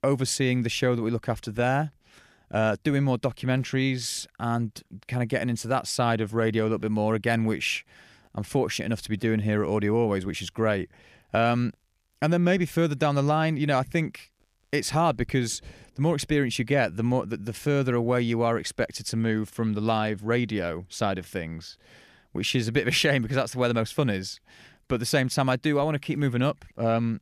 overseeing the show that we look after there. Uh, doing more documentaries and kind of getting into that side of radio a little bit more again, which I'm fortunate enough to be doing here at Audio Always, which is great. Um, and then maybe further down the line, you know, I think it's hard because the more experience you get, the more, the, the further away you are expected to move from the live radio side of things, which is a bit of a shame because that's where the most fun is. But at the same time, I do I want to keep moving up. Um,